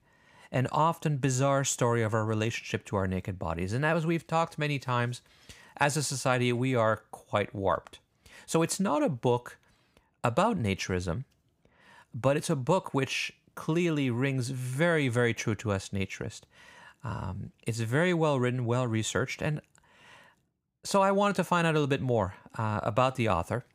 and often bizarre story of our relationship to our naked bodies. And as we've talked many times. As a society, we are quite warped. So, it's not a book about naturism, but it's a book which clearly rings very, very true to us naturists. Um, it's very well written, well researched. And so, I wanted to find out a little bit more uh, about the author